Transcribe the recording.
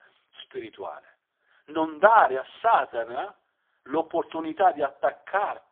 spirituale, non dare a Satana l'opportunità di